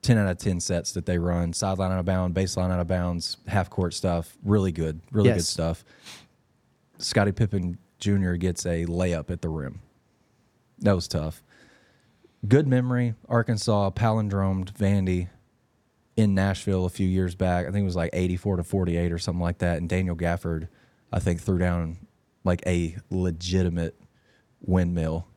10 out of 10 sets that they run, sideline out of bounds, baseline out of bounds, half court stuff, really good. Really yes. good stuff. Scottie Pippen Jr. gets a layup at the rim. That was tough. Good memory. Arkansas palindromed Vandy in Nashville a few years back. I think it was like 84 to 48 or something like that. And Daniel Gafford, I think, threw down like a legitimate windmill.